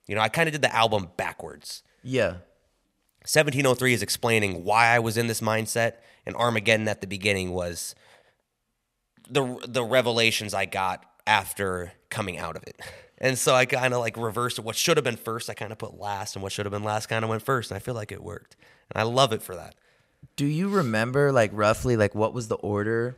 You know, I kind of did the album backwards. Yeah, seventeen oh three is explaining why I was in this mindset, and Armageddon at the beginning was the the revelations I got after coming out of it. And so I kind of like reversed what should have been first. I kind of put last, and what should have been last kind of went first. And I feel like it worked, and I love it for that. Do you remember like roughly like what was the order